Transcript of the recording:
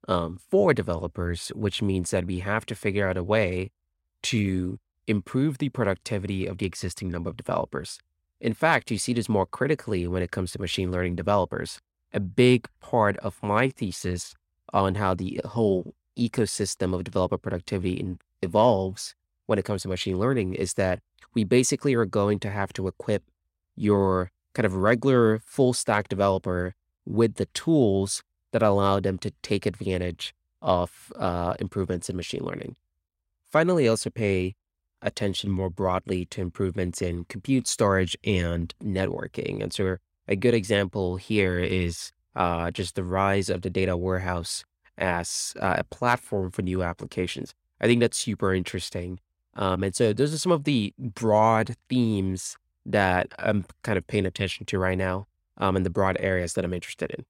um, for developers, which means that we have to figure out a way to improve the productivity of the existing number of developers. In fact, you see this more critically when it comes to machine learning developers a big part of my thesis on how the whole ecosystem of developer productivity evolves when it comes to machine learning is that we basically are going to have to equip your kind of regular full stack developer with the tools that allow them to take advantage of uh, improvements in machine learning. finally also pay attention more broadly to improvements in compute storage and networking and so. We're a good example here is uh, just the rise of the data warehouse as uh, a platform for new applications. I think that's super interesting. Um, and so, those are some of the broad themes that I'm kind of paying attention to right now um, and the broad areas that I'm interested in.